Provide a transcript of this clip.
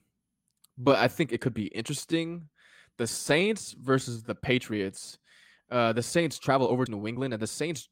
but I think it could be interesting. The Saints versus the Patriots. Uh, the Saints travel over to New England, and the Saints